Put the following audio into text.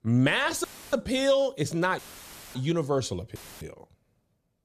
mass appeal is not universal appeal.